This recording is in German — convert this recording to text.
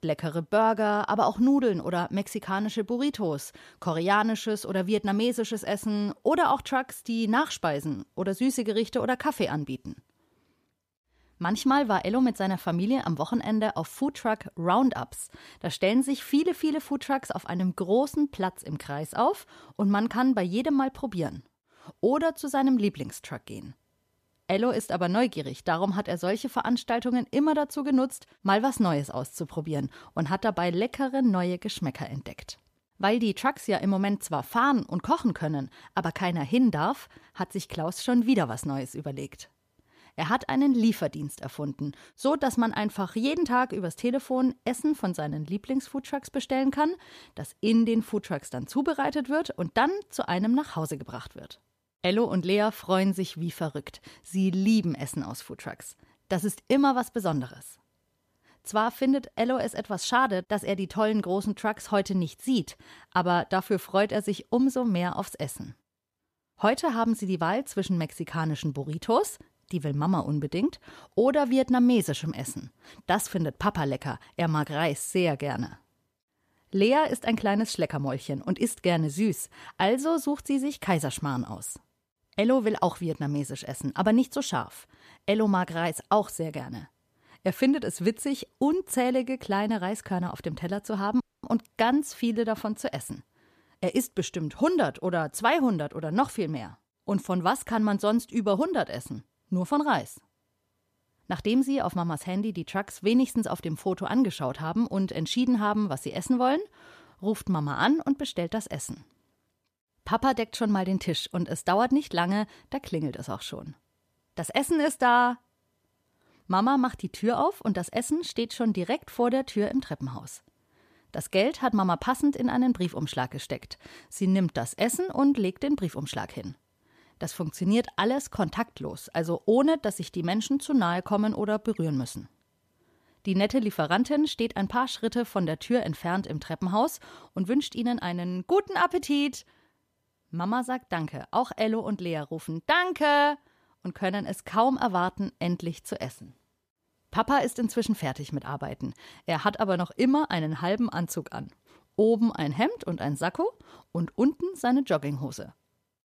leckere Burger, aber auch Nudeln oder mexikanische Burritos, koreanisches oder vietnamesisches Essen oder auch Trucks, die Nachspeisen oder süße Gerichte oder Kaffee anbieten. Manchmal war Ello mit seiner Familie am Wochenende auf Foodtruck Roundups. Da stellen sich viele, viele Foodtrucks auf einem großen Platz im Kreis auf, und man kann bei jedem mal probieren. Oder zu seinem Lieblingstruck gehen. Ello ist aber neugierig, darum hat er solche Veranstaltungen immer dazu genutzt, mal was Neues auszuprobieren, und hat dabei leckere neue Geschmäcker entdeckt. Weil die Trucks ja im Moment zwar fahren und kochen können, aber keiner hin darf, hat sich Klaus schon wieder was Neues überlegt. Er hat einen Lieferdienst erfunden, so dass man einfach jeden Tag übers Telefon Essen von seinen Lieblings-Foodtrucks bestellen kann, das in den Foodtrucks dann zubereitet wird und dann zu einem nach Hause gebracht wird. Ello und Lea freuen sich wie verrückt. Sie lieben Essen aus Foodtrucks. Das ist immer was Besonderes. Zwar findet Ello es etwas schade, dass er die tollen großen Trucks heute nicht sieht, aber dafür freut er sich umso mehr aufs Essen. Heute haben sie die Wahl zwischen mexikanischen Burritos. Die will Mama unbedingt oder vietnamesischem Essen. Das findet Papa lecker. Er mag Reis sehr gerne. Lea ist ein kleines Schleckermäulchen und isst gerne süß. Also sucht sie sich Kaiserschmarrn aus. Ello will auch vietnamesisch essen, aber nicht so scharf. Ello mag Reis auch sehr gerne. Er findet es witzig, unzählige kleine Reiskörner auf dem Teller zu haben und ganz viele davon zu essen. Er isst bestimmt 100 oder 200 oder noch viel mehr. Und von was kann man sonst über 100 essen? Nur von Reis. Nachdem sie auf Mamas Handy die Trucks wenigstens auf dem Foto angeschaut haben und entschieden haben, was sie essen wollen, ruft Mama an und bestellt das Essen. Papa deckt schon mal den Tisch, und es dauert nicht lange, da klingelt es auch schon. Das Essen ist da. Mama macht die Tür auf, und das Essen steht schon direkt vor der Tür im Treppenhaus. Das Geld hat Mama passend in einen Briefumschlag gesteckt. Sie nimmt das Essen und legt den Briefumschlag hin. Das funktioniert alles kontaktlos, also ohne, dass sich die Menschen zu nahe kommen oder berühren müssen. Die nette Lieferantin steht ein paar Schritte von der Tür entfernt im Treppenhaus und wünscht ihnen einen guten Appetit. Mama sagt Danke. Auch Ello und Lea rufen Danke und können es kaum erwarten, endlich zu essen. Papa ist inzwischen fertig mit Arbeiten. Er hat aber noch immer einen halben Anzug an. Oben ein Hemd und ein Sakko und unten seine Jogginghose.